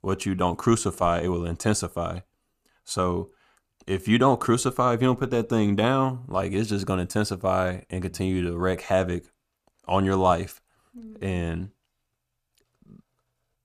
what you don't crucify it will intensify so if you don't crucify if you don't put that thing down like it's just going to intensify and continue to wreak havoc on your life mm-hmm. and